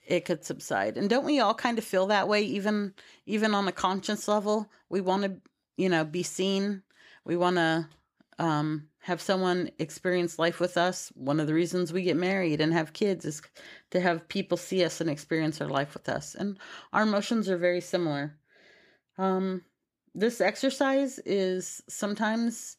it could subside. And don't we all kind of feel that way, even even on a conscious level? We want to, you know, be seen. We want to um, have someone experience life with us. One of the reasons we get married and have kids is to have people see us and experience our life with us. And our emotions are very similar. Um, this exercise is sometimes